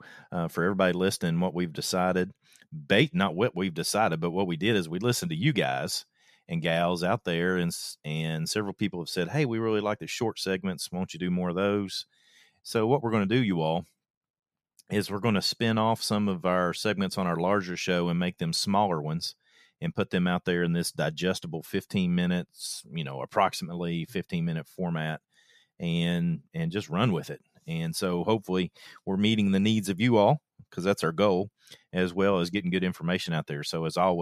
for everybody listening what we've decided bait not what we've decided but what we did is we listened to you guys and gals out there and and several people have said hey we really like the short segments won't you do more of those so what we're going to do you all is we're going to spin off some of our segments on our larger show and make them smaller ones and put them out there in this digestible 15 minutes, you know, approximately 15 minute format and and just run with it. And so hopefully we're meeting the needs of you all because that's our goal as well as getting good information out there. So as